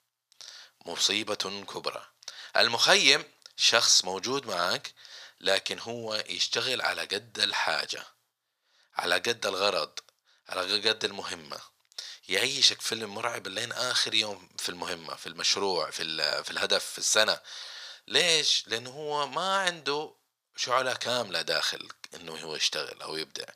مصيبة كبرى المخيم شخص موجود معك لكن هو يشتغل على قد الحاجة على قد الغرض على قد المهمة يعيشك فيلم مرعب لين آخر يوم في المهمة في المشروع في الهدف في السنة ليش لانه هو ما عنده شعلة كامله داخل انه هو يشتغل او يبدع